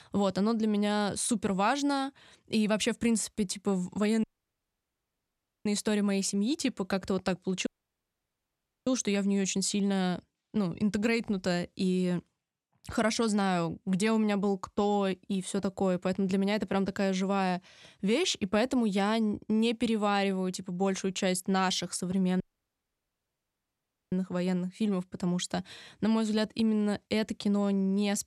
Вот, оно для меня супер важно и вообще в принципе типа военная история моей семьи типа как-то вот так получилось, что я в нее очень сильно ну интегрейтнута и хорошо знаю, где у меня был кто и все такое. Поэтому для меня это прям такая живая вещь, и поэтому я не перевариваю типа, большую часть наших современных военных фильмов, потому что, на мой взгляд, именно это кино не